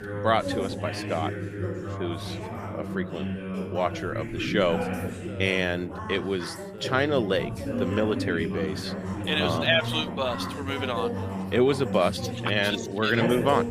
brought to us by Scott, who's a frequent watcher of the show, and it was China Lake, the military base. And it was um, an absolute bust. We're moving on. It was a bust, and just... we're going to move on.